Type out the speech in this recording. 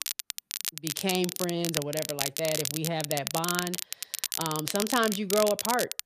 became friends or whatever like that if we have that bond um sometimes you grow apart